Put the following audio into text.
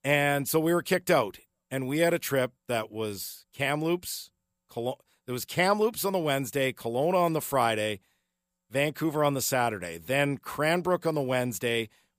and so we were kicked out. And we had a trip that was Kamloops. Kel- there was Kamloops on the Wednesday, Kelowna on the Friday, Vancouver on the Saturday, then Cranbrook on the Wednesday,